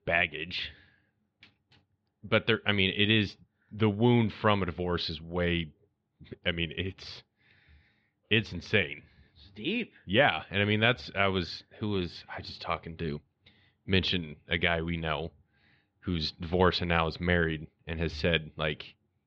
baggage. But there, I mean, it is the wound from a divorce is way, I mean, it's it's insane. It's deep. Yeah, and I mean, that's I was who was I just talking to? Mentioned a guy we know who's divorced and now is married and has said like